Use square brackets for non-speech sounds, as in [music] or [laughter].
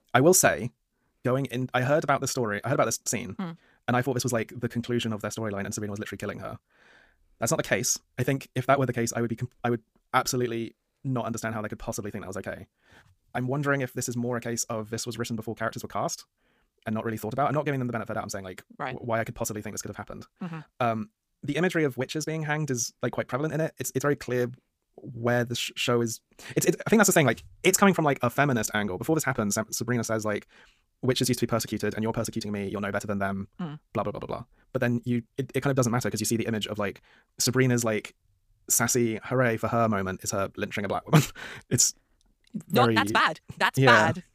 I will say, going in, I heard about this story. I heard about this scene, mm. and I thought this was like the conclusion of their storyline, and Sabrina was literally killing her. That's not the case. I think if that were the case, I would be. Comp- I would absolutely. Not understand how they could possibly think that was okay. I'm wondering if this is more a case of this was written before characters were cast and not really thought about. I'm not giving them the benefit of doubt. I'm saying like, right. w- why I could possibly think this could have happened. Mm-hmm. Um, the imagery of witches being hanged is like quite prevalent in it. It's it's very clear where the sh- show is. It's, it's I think that's the thing. Like. It's coming from like a feminist angle. Before this happens, Sabrina says like, "Witches used to be persecuted, and you're persecuting me. You're no better than them." Mm. Blah blah blah blah blah. But then you, it, it kind of doesn't matter because you see the image of like, Sabrina's like, sassy, "Hooray for her!" Moment is her lynching a black woman. [laughs] it's No, very... That's bad. That's yeah. bad.